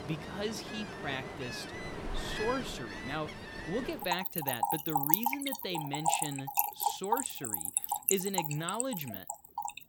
because he practiced sorcery now we'll get back to that but the reason that they mention sorcery is an acknowledgement